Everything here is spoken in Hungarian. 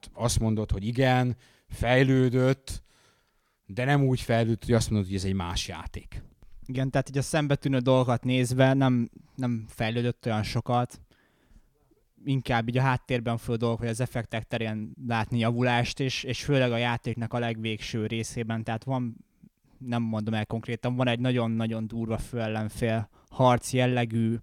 azt mondod, hogy igen, fejlődött, de nem úgy fejlődött, hogy azt mondod, hogy ez egy más játék. Igen, tehát így a szembetűnő dolgokat nézve nem, nem fejlődött olyan sokat. Inkább így a háttérben fő dolgok, hogy az effektek terén látni javulást, és, és főleg a játéknak a legvégső részében, tehát van, nem mondom el konkrétan, van egy nagyon-nagyon durva fő ellenfél harc jellegű